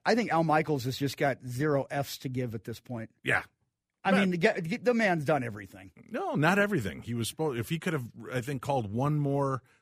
I think Al Michaels has just got zero F's to give at this point. Yeah. I Man, mean, the man's done everything. No, not everything. He was supposed. If he could have, I think, called one more